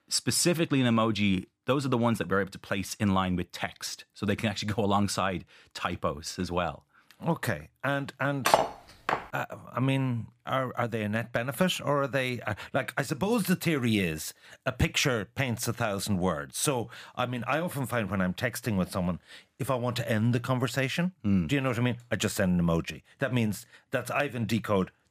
specifically an emoji, those are the ones that we're able to place in line with text, so they can actually go alongside typos as well. Okay, and and. Uh, I mean are are they a net benefit or are they are, like I suppose the theory is a picture paints a thousand words, so I mean, I often find when I'm texting with someone if I want to end the conversation, mm. do you know what I mean? I just send an emoji that means that's Ivan decode